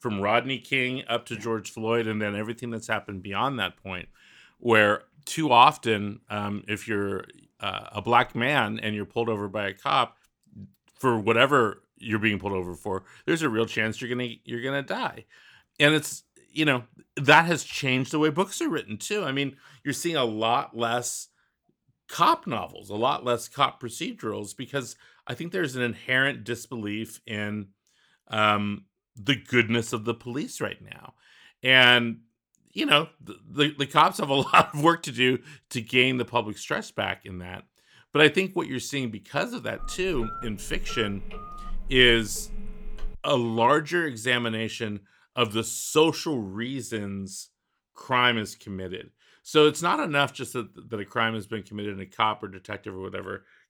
from rodney king up to yeah. george floyd and then everything that's happened beyond that point where too often um, if you're uh, a black man and you're pulled over by a cop for whatever you're being pulled over for there's a real chance you're gonna you're gonna die and it's you know that has changed the way books are written too i mean you're seeing a lot less cop novels a lot less cop procedurals because i think there's an inherent disbelief in um, the goodness of the police right now and you know the, the, the cops have a lot of work to do to gain the public stress back in that but i think what you're seeing because of that too in fiction is a larger examination of the social reasons crime is committed so it's not enough just that, that a crime has been committed and a cop or detective or whatever